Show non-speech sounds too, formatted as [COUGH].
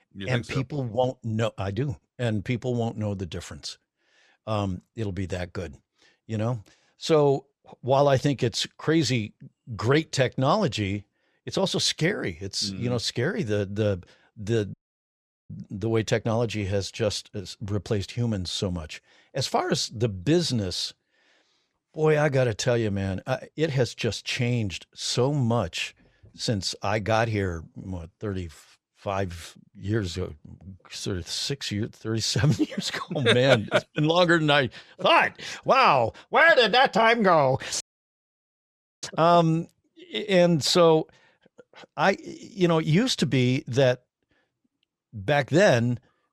and so? people won't know I do, and people won't know the difference um it'll be that good, you know, so while I think it's crazy, great technology, it's also scary it's mm-hmm. you know scary the the the The way technology has just replaced humans so much. As far as the business, boy, I got to tell you, man, uh, it has just changed so much since I got here, what, 35 years ago, sort of six years, 37 years ago. Oh, man, [LAUGHS] it's been longer than I thought. Wow, where did that time go? Um, and so, I, you know, it used to be that back then,